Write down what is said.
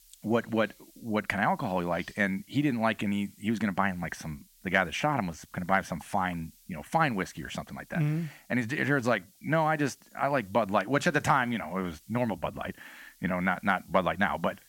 what what what kind of alcohol he liked, and he didn't like any, he was going to buy him like some, the guy that shot him was going to buy him some fine, you know, fine whiskey or something like that. Mm-hmm. And he like, no, I just, I like Bud Light, which at the time, you know, it was normal Bud Light, you know, not not Bud Light now, but.